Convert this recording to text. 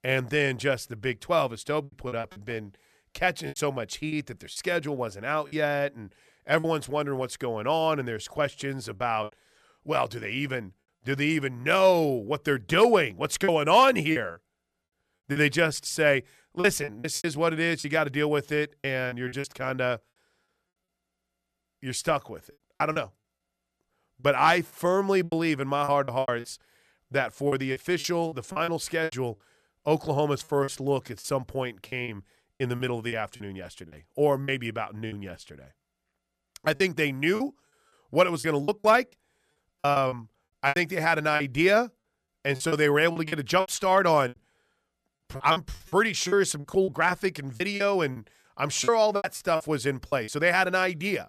And then just the Big Twelve as Toby put up had been catching so much heat that their schedule wasn't out yet, and everyone's wondering what's going on, and there's questions about, well, do they even do they even know what they're doing? What's going on here? Did they just say, listen, this is what it is, you gotta deal with it, and you're just kinda you're stuck with it. I don't know. But I firmly believe in my heart of hearts that for the official, the final schedule. Oklahoma's first look at some point came in the middle of the afternoon yesterday, or maybe about noon yesterday. I think they knew what it was going to look like. Um, I think they had an idea. And so they were able to get a jump start on, I'm pretty sure, some cool graphic and video. And I'm sure all that stuff was in place. So they had an idea,